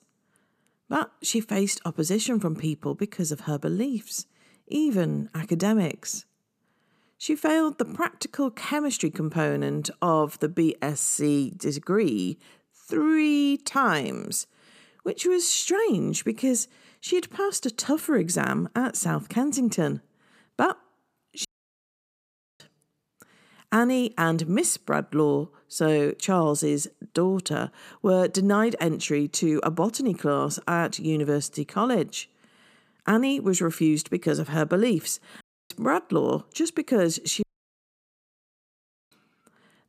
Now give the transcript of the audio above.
But she faced opposition from people because of her beliefs, even academics. She failed the practical chemistry component of the BSc degree three times, which was strange because she had passed a tougher exam at South Kensington. But she Annie and Miss Bradlaugh, so Charles's daughter, were denied entry to a botany class at University College. Annie was refused because of her beliefs, Miss Bradlaugh just because she